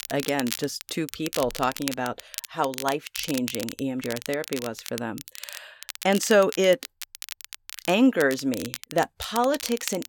again just two people talking about how life-changing EMDR therapy was for them. And so it angers me that politics and